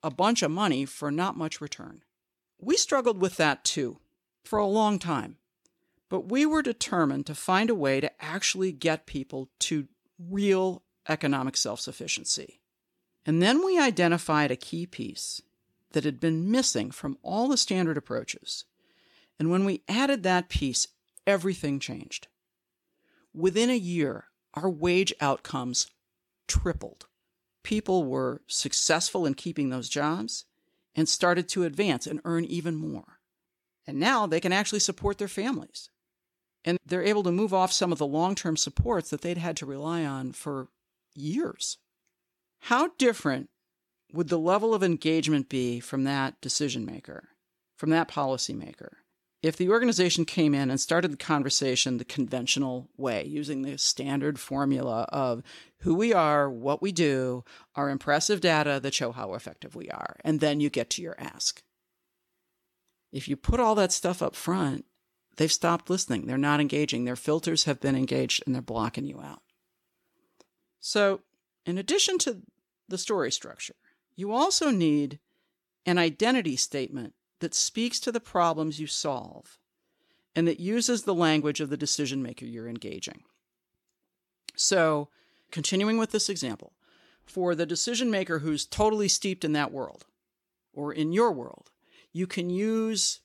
a bunch of money for not much return. We struggled with that too for a long time, but we were determined to find a way to actually get people to real. Economic self sufficiency. And then we identified a key piece that had been missing from all the standard approaches. And when we added that piece, everything changed. Within a year, our wage outcomes tripled. People were successful in keeping those jobs and started to advance and earn even more. And now they can actually support their families. And they're able to move off some of the long term supports that they'd had to rely on for years. how different would the level of engagement be from that decision maker, from that policy maker, if the organization came in and started the conversation the conventional way, using the standard formula of who we are, what we do, our impressive data that show how effective we are, and then you get to your ask? if you put all that stuff up front, they've stopped listening, they're not engaging, their filters have been engaged and they're blocking you out. So in addition to the story structure, you also need an identity statement that speaks to the problems you solve and that uses the language of the decision maker you're engaging. So continuing with this example, for the decision maker who's totally steeped in that world or in your world, you can use